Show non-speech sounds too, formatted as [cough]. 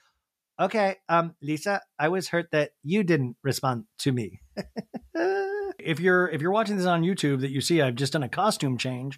"Okay, um, Lisa, I was hurt that you didn't respond to me." [laughs] if you're if you're watching this on YouTube, that you see, I've just done a costume change